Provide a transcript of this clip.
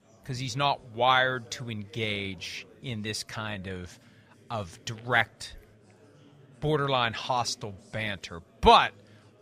cuz he's not wired to engage in this kind of of direct borderline hostile banter but